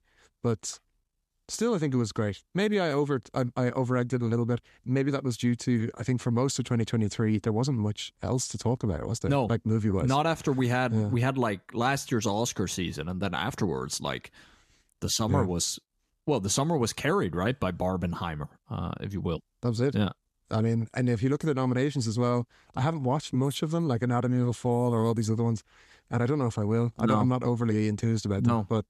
but. Still, I think it was great. Maybe I over I, I it a little bit. Maybe that was due to I think for most of twenty twenty three there wasn't much else to talk about, was there? No, like movie was not after we had yeah. we had like last year's Oscar season and then afterwards like the summer yeah. was well the summer was carried right by Barbenheimer, uh, if you will. That was it. Yeah. I mean, and if you look at the nominations as well, I haven't watched much of them, like Anatomy of the Fall or all these other ones, and I don't know if I will. I no. don't, I'm not overly enthused about them, no. but